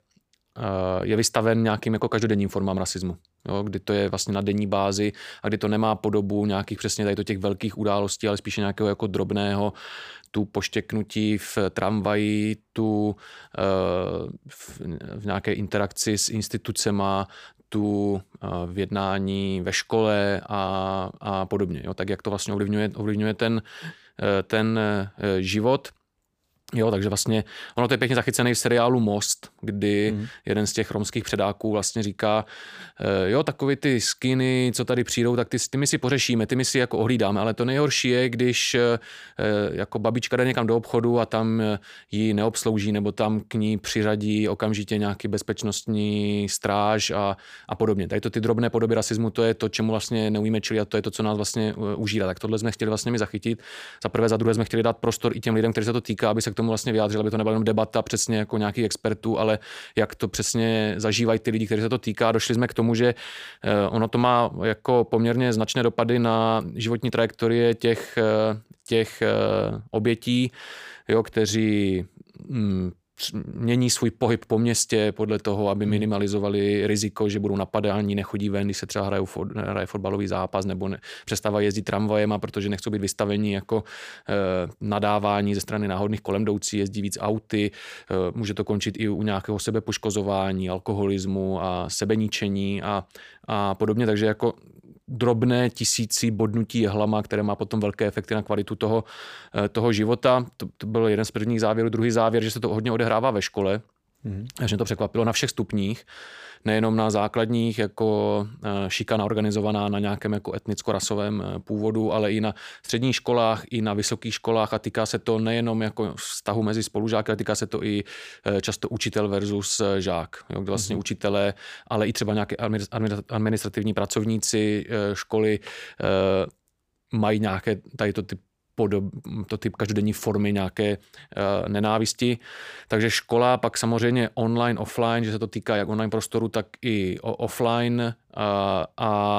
je vystaven nějakým jako každodenním formám rasismu, jo? kdy to je vlastně na denní bázi a kdy to nemá podobu nějakých přesně tady to těch velkých událostí, ale spíše nějakého jako drobného, tu poštěknutí v tramvaji, tu v nějaké interakci s institucemi, tu v jednání ve škole a, a podobně. Jo? Tak jak to vlastně ovlivňuje, ovlivňuje ten, ten život? Jo, takže vlastně ono to je pěkně zachycený v seriálu Most, kdy mm. jeden z těch romských předáků vlastně říká, jo, takový ty skiny, co tady přijdou, tak ty, ty my si pořešíme, ty my si jako ohlídáme, ale to nejhorší je, když jako babička jde někam do obchodu a tam ji neobslouží nebo tam k ní přiřadí okamžitě nějaký bezpečnostní stráž a, a podobně. Tady to, ty drobné podoby rasismu, to je to, čemu vlastně neumíme a to je to, co nás vlastně užírá. Tak tohle jsme chtěli vlastně mi zachytit. Za prvé, za druhé jsme chtěli dát prostor i těm lidem, kteří se to týká, aby se k tomu vlastně vyjádřil, aby to nebyla jenom debata přesně jako nějakých expertů, ale jak to přesně zažívají ty lidi, kteří se to týká. Došli jsme k tomu, že ono to má jako poměrně značné dopady na životní trajektorie těch, těch obětí, jo, kteří hmm, Mění svůj pohyb po městě podle toho, aby minimalizovali riziko, že budou napadáni, nechodí ven, když se třeba hraje fot, fotbalový zápas nebo ne, přestává jezdit tramvajem, protože nechcou být vystaveni jako e, nadávání ze strany náhodných kolemdoucí, jezdí víc auty. E, může to končit i u, u nějakého sebepoškozování, alkoholismu a sebeničení a, a podobně. Takže jako drobné tisíci bodnutí hlama, které má potom velké efekty na kvalitu toho, toho života. To, to byl jeden z prvních závěrů. Druhý závěr, že se to hodně odehrává ve škole, že mm-hmm. mě to překvapilo na všech stupních, nejenom na základních, jako šikana organizovaná na nějakém jako etnicko-rasovém původu, ale i na středních školách, i na vysokých školách, a týká se to nejenom jako vztahu mezi spolužáky, ale týká se to i často učitel versus žák, kde vlastně mm-hmm. učitelé, ale i třeba nějaké administrativní pracovníci školy mají nějaké tady to typ, pod to typ každodenní formy nějaké uh, nenávisti. Takže škola, pak samozřejmě online, offline, že se to týká jak online prostoru, tak i o- offline uh, a.